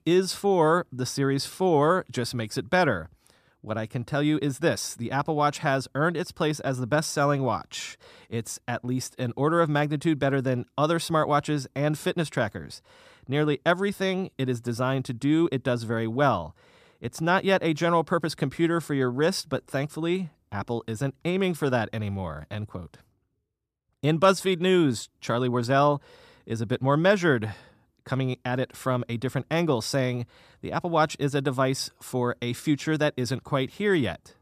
is for, the Series 4 just makes it better. What I can tell you is this the Apple Watch has earned its place as the best selling watch. It's at least an order of magnitude better than other smartwatches and fitness trackers. Nearly everything it is designed to do, it does very well. It's not yet a general purpose computer for your wrist, but thankfully, Apple isn't aiming for that anymore. End quote. In BuzzFeed News, Charlie Wurzel is a bit more measured coming at it from a different angle saying the apple watch is a device for a future that isn't quite here yet